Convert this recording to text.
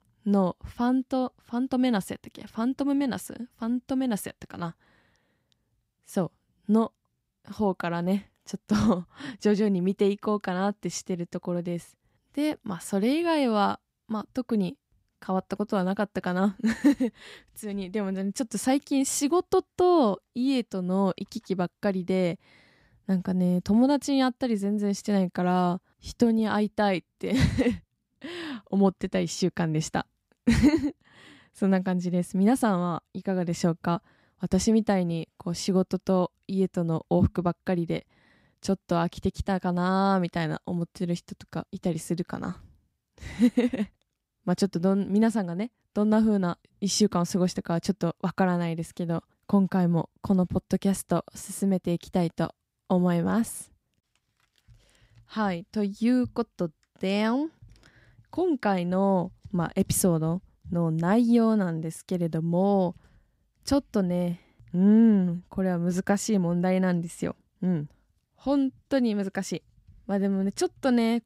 のファントファントメナスやったっけファントムメナスファントメナスやったかなそうの方からねちょっと 徐々に見ていこうかなってしてるところですでまあそれ以外はまあ特に変わっったたことはなかったかなかか 普通にでも、ね、ちょっと最近仕事と家との行き来ばっかりでなんかね友達に会ったり全然してないから人に会いたいって 思ってた一週間でした そんな感じです皆さんはいかがでしょうか私みたいにこう仕事と家との往復ばっかりでちょっと飽きてきたかなみたいな思ってる人とかいたりするかな まあ、ちょっとどん皆さんがね、どんな風な1週間を過ごしたかはちょっとわからないですけど、今回もこのポッドキャスト、進めていきたいと思います。はいということで、今回の、まあ、エピソードの内容なんですけれども、ちょっとね、うん、これは難しい問題なんですよ。うん、本当に難しい。まあ、でもねちょっとね